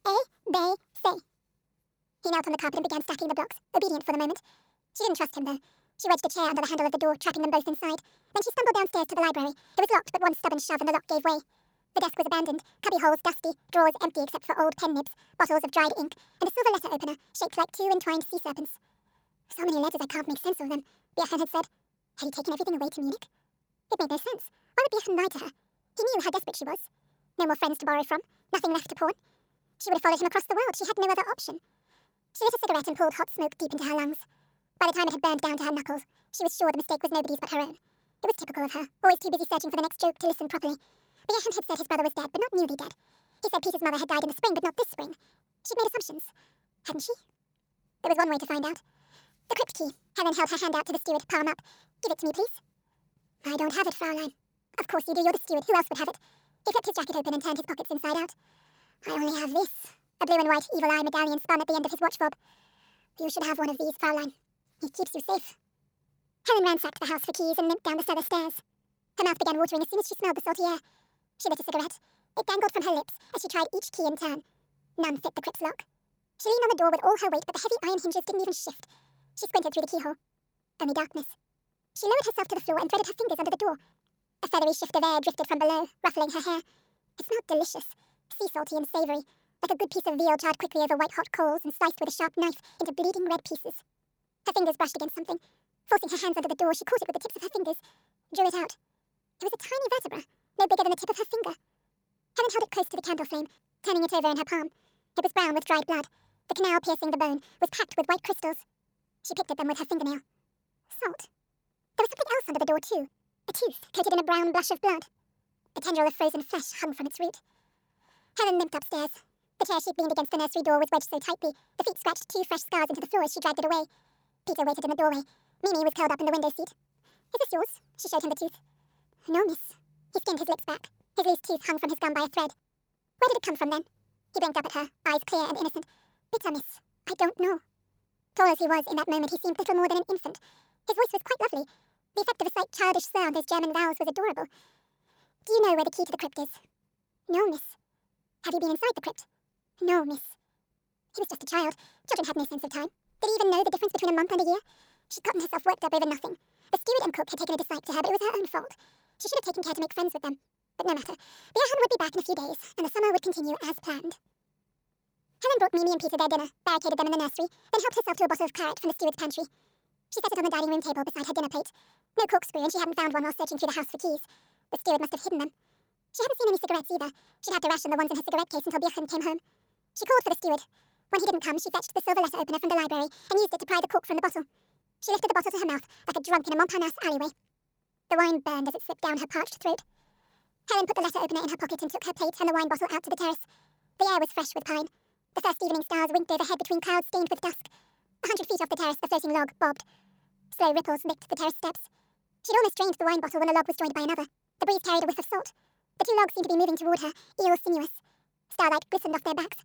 A, B, C. He knelt on the carpet and began stacking the blocks, obedient for the moment. She didn't trust him, though. She wedged a chair under the handle of the door, trapping them both inside. Then she stumbled downstairs to the library. It was locked, but one stubborn shove and the lock gave way. The desk was abandoned, cubby holes dusty, drawers empty except for old pen nibs, bottles of dried ink, and a silver letter opener shaped like two entwined sea serpents. So many letters I can't make sense of them, Bierchen had said. Had he taken everything away to Munich? It made no sense. Why would Bierchen lie to her? He knew how desperate she was. No more friends to borrow from, nothing left to pawn. She would have followed him across the world, she had no other option. She lit a cigarette and pulled hot smoke deep into her lungs. By the time it had burned down to her knuckles, she was sure the mistake was nobody's but her own. It was typical of her, always too busy searching for the next joke to listen properly. Biahan had said his brother was dead, but not newly dead he said peter's mother had died in the spring but not this spring she'd made assumptions hadn't she there was one way to find out the crypt key. helen held her hand out to the steward palm up give it to me please i don't have it fraulein of course you do you're the steward who else would have it he flipped his jacket open and turned his pockets inside out i only have this a blue and white evil eye medallion spun at the end of his watch fob you should have one of these fraulein it keeps you safe helen ransacked the house for keys and limped down the cellar stairs her mouth began watering as soon as she smelled the salty air she lit a cigarette it dangled from her lips as she tried each key in turn none fit the crypt's lock. She leaned on the door with all her weight, but the heavy iron hinges didn't even shift. She squinted through the keyhole. Only darkness. She lowered herself to the floor and threaded her fingers under the door. A feathery shift of air drifted from below, ruffling her hair. It smelled delicious, sea salty and savory, like a good piece of veal charred quickly over white hot coals and sliced with a sharp knife into bleeding red pieces. Her fingers brushed against something. Forcing her hands under the door, she caught it with the tips of her fingers, drew it out. It was a tiny vertebra, no bigger than the tip of her finger. Helen held it close to the candle flame, turning it over in her palm. It was brown with dried blood. The canal piercing the bone was packed with white crystals. She picked at them with her fingernail. Salt. There was something else under the door, too. A tooth coated in a brown blush of blood. A tendril of frozen flesh hung from its root. Helen limped upstairs. The chair she'd leaned against the nursery door was wedged so tightly, the feet scratched two fresh scars into the floor as she dragged it away. Peter waited in the doorway. Mimi was curled up in the window seat. Is this yours? She showed him the tooth. No, miss. He skinned his lips back his loose tooth hung from his gum by a thread where did it come from then he blinked up at her eyes clear and innocent bitter miss i don't know tall as he was in that moment he seemed little more than an infant his voice was quite lovely the effect of a slight childish slur on those german vowels was adorable do you know where the key to the crypt is no miss have you been inside the crypt? No, miss. He was just a child. Children had no sense of time. Did he even know the difference between a month and a year? She'd gotten herself worked up over nothing. The steward and cook had taken a dislike to her, but it was her own fault. She should have taken care to make friends with them. But no matter. Bierhan would be back in a few days, and the summer would continue as planned. Helen brought Mimi and Peter their dinner, barricaded them in the nursery, then helped herself to a bottle of claret from the steward's pantry. She set it on the dining room table beside her dinner plate. No corkscrew, and she hadn't found one while searching through the house for keys. The steward must have hidden them. She hadn't seen any cigarettes either. She'd have to ration the ones in her cigarette case until Birchen came home. She called for the steward. When he didn't come, she fetched the silver letter opener from the library and used it to pry the cork from the bottle. She lifted the bottle to her mouth like a drunk in a Montparnasse alleyway. The wine burned as it slipped down her parched throat. Helen put the letter opener in her pocket and took her plate and the wine bottle out to the terrace. The air was fresh with pine. The first evening stars winked overhead between clouds stained with dusk. Hundred feet off the terrace, the floating log bobbed. Slow ripples licked the terrace steps. She had almost drained the wine bottle when the log was joined by another. The breeze carried a whiff of salt. The two logs seemed to be moving toward her, eel sinuous. Starlight glistened off their backs